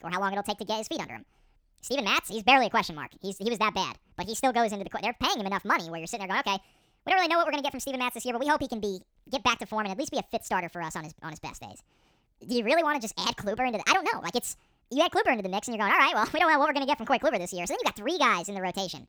or how long it'll take to get his feet under him. Steven Matz he's barely a question mark he's, he was that bad. But he still goes into the they're paying him enough money where you're sitting there going, okay, we don't really know what we're going to get from Steven Matz this year, but we hope he can be get back to form and at least be a fifth starter for us on his on his best days. Do you really want to just add Kluber into the? I don't know. Like it's you add Kluber into the mix and you're going, all right, well we don't know what we're going to get from Corey Kluber this year. So then you got three guys in the rotation,